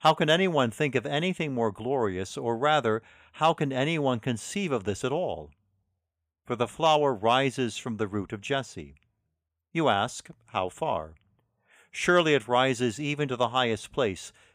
How can anyone think of anything more glorious, or rather, how can anyone conceive of this at all? For the flower rises from the root of Jesse. You ask, how far? Surely it rises even to the highest place,